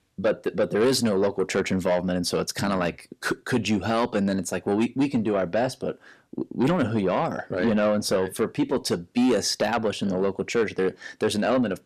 but th- but there is no local church involvement and so it's kind of like C- could you help and then it's like well we, we can do our best but w- we don't know who you are right you know and so right. for people to be established in the local church there there's an element of